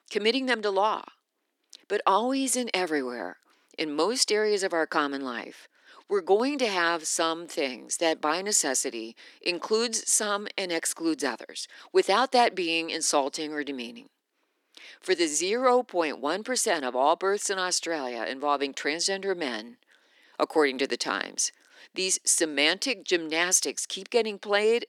committing them to law but always and everywhere in most areas of our common life. We're going to have some things that by necessity includes some and excludes others, without that being insulting or demeaning. For the 0.1% of all births in Australia involving transgender men, according to the Times, these semantic gymnastics keep getting played